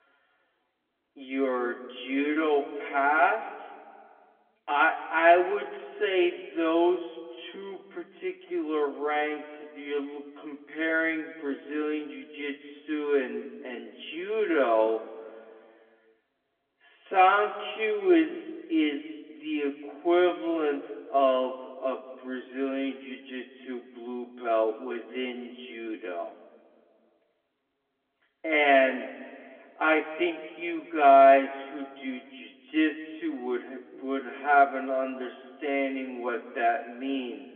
your judo path, I would say those two particular ranks, if you're comparing Brazilian Jiu Jitsu and, and Judo, Sankyu is is the equivalent of a Brazilian Jiu Jitsu blue belt within Judo. And I think you guys who do Jiu Jitsu would, would have an understanding what that means.